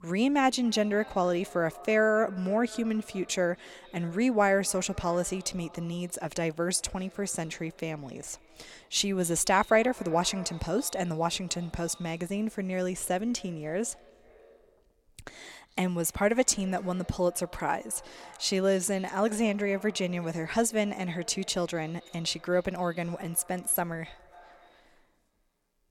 reimagine gender equality for a fairer, more human future, and rewire social policy to meet the needs of diverse 21st century families. She was a staff writer for The Washington Post and The Washington Post Magazine for nearly 17 years and was part of a team that won the pulitzer prize. She lives in Alexandria, Virginia with her husband and her two children and she grew up in Oregon and spent summer